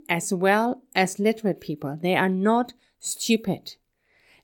as well as literate people. They are not stupid.